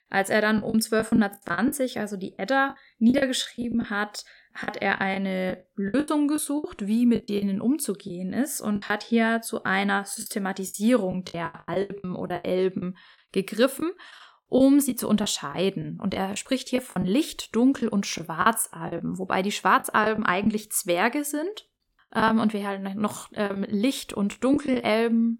als er dann um 1220 also die Edda niedergeschrieben hat, hat er eine Lösung gesucht, wie mit denen umzugehen ist, und hat hier zu einer Systematisierung der Alben oder Elben gegriffen, um sie zu unterscheiden. Und er spricht hier von Licht, Dunkel und Schwarzalben, wobei die Schwarzalben eigentlich Zwerge sind ähm, und wir halt noch ähm, Licht- und Dunkelelben